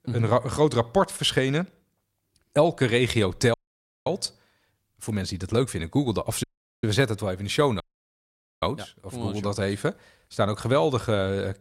een, ra- een groot rapport verschenen. Elke regio telt. Voor mensen die dat leuk vinden, Google dat. Of we zetten het wel even in de show notes. Ja, of Google notes. dat even. Er staan ook geweldige